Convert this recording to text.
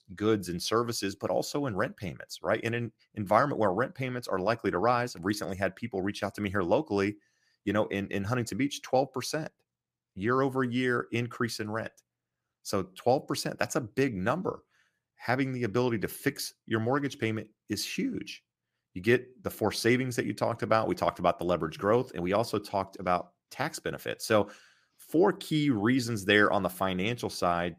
goods and services but also in rent payments right in an environment where rent payments are likely to rise i've recently had people reach out to me here locally you know in in huntington beach 12% Year over year increase in rent. So 12%, that's a big number. Having the ability to fix your mortgage payment is huge. You get the four savings that you talked about. We talked about the leverage growth and we also talked about tax benefits. So, four key reasons there on the financial side